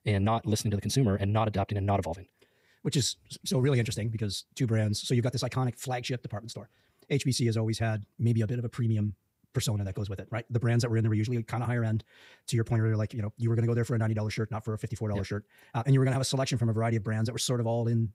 and not listening to the consumer and not adapting and not evolving. Which is so really interesting because. Two brands. So you've got this iconic flagship department store. HBC has always had maybe a bit of a premium persona that goes with it, right? The brands that were in there were usually kind of higher end. To your point earlier, like you know, you were going to go there for a ninety dollars shirt, not for a fifty four dollars yeah. shirt, uh, and you were going to have a selection from a variety of brands that were sort of all in